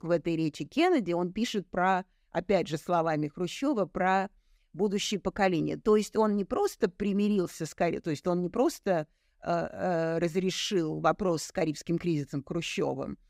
в этой речи Кеннеди он пишет про, опять же, словами Хрущева, про будущее поколение. То есть он не просто примирился с Карибским, то есть он не просто разрешил вопрос с Карибским кризисом Хрущевым,